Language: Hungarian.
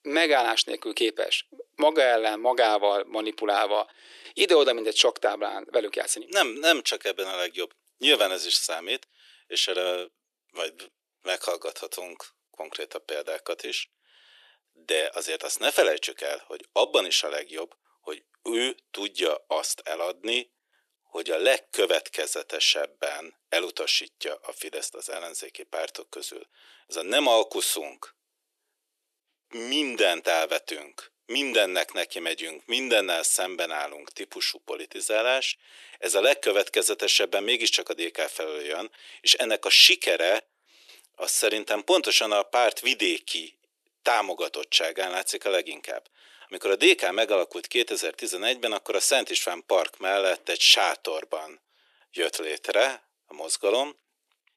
megállás nélkül képes, maga ellen, magával manipulálva, ide-oda, mint egy sok táblán velük játszani. Nem, nem csak ebben a legjobb. Nyilván ez is számít, és erre majd meghallgathatunk konkrét példákat is, de azért azt ne felejtsük el, hogy abban is a legjobb, hogy ő tudja azt eladni, hogy a legkövetkezetesebben elutasítja a Fideszt az ellenzéki pártok közül. Ez a nem alkuszunk, mindent elvetünk, mindennek neki megyünk, mindennel szemben állunk típusú politizálás, ez a legkövetkezetesebben mégiscsak a DK felől jön, és ennek a sikere az szerintem pontosan a párt vidéki támogatottságán látszik a leginkább. Amikor a DK megalakult 2011-ben, akkor a Szent István Park mellett egy sátorban jött létre a mozgalom,